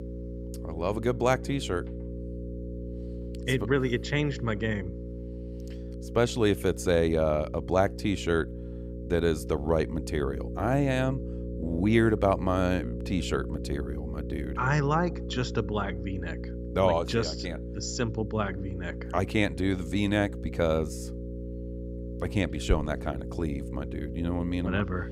i love a good black t-shirt it Spe- really it changed my game especially if it's a uh, a black t-shirt that is the right material. I am weird about my t-shirt material, my dude. I like just a black v-neck. No, oh, like, I can The simple black v-neck. I can't do the v-neck because I can't be showing that kind of cleave, my dude. You know what I mean? Whatever.